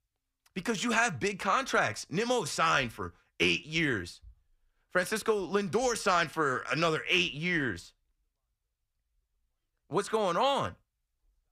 Because you have big contracts, Nimmo signed for eight years. Francisco Lindor signed for another eight years. What's going on?